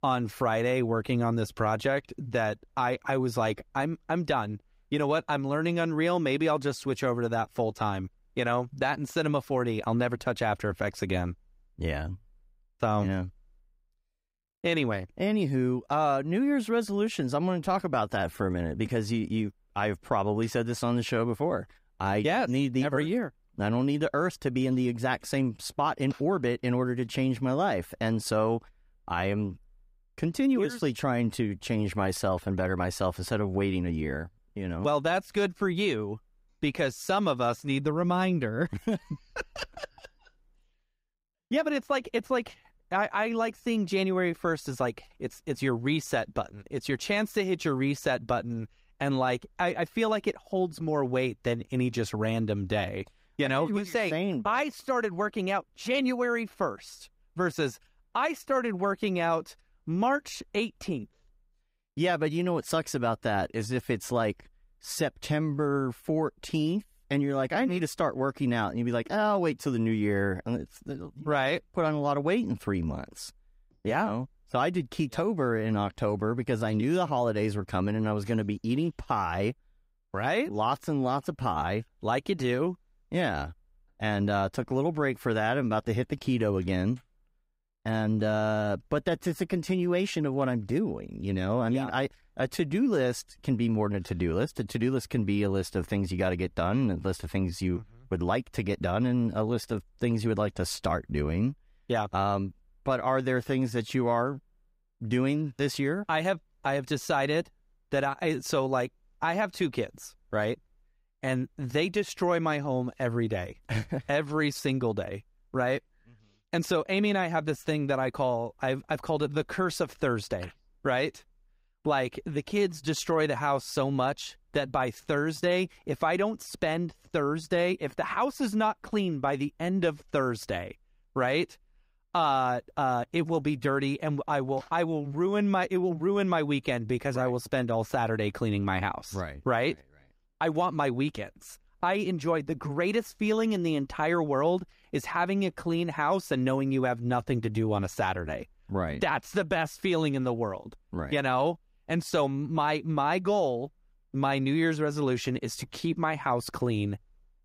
on Friday working on this project that I, I was like, I'm I'm done. You know what? I'm learning Unreal. Maybe I'll just switch over to that full time. You know, that in Cinema 40. I'll never touch after effects again. Yeah. So yeah. anyway. Anywho, uh, New Year's resolutions. I'm gonna talk about that for a minute because you, you I've probably said this on the show before. I yeah, need the every Earth. year. I don't need the Earth to be in the exact same spot in orbit in order to change my life. And so I am Continuously Here's- trying to change myself and better myself instead of waiting a year, you know. Well, that's good for you because some of us need the reminder. yeah, but it's like it's like I, I like seeing January first is like it's it's your reset button. It's your chance to hit your reset button and like I, I feel like it holds more weight than any just random day. You what know, you say but- I started working out January first versus I started working out March eighteenth. Yeah, but you know what sucks about that is if it's like September fourteenth and you're like, I need to start working out and you'd be like, Oh I'll wait till the new year and it's right put on a lot of weight in three months. Yeah. So I did Ketober in October because I knew the holidays were coming and I was gonna be eating pie. Right. Lots and lots of pie. Like you do. Yeah. And uh took a little break for that. I'm about to hit the keto again and uh, but that's it's a continuation of what i'm doing you know i mean yeah. i a to-do list can be more than a to-do list a to-do list can be a list of things you got to get done a list of things you mm-hmm. would like to get done and a list of things you would like to start doing yeah um, but are there things that you are doing this year i have i have decided that i so like i have two kids right and they destroy my home every day every single day right and so Amy and I have this thing that I call I've, I've called it the curse of Thursday, right Like the kids destroy the house so much that by Thursday, if I don't spend Thursday, if the house is not clean by the end of Thursday, right, uh, uh, it will be dirty and I will I will ruin my it will ruin my weekend because right. I will spend all Saturday cleaning my house, right, right, right, right. I want my weekends i enjoy the greatest feeling in the entire world is having a clean house and knowing you have nothing to do on a saturday right that's the best feeling in the world right you know and so my my goal my new year's resolution is to keep my house clean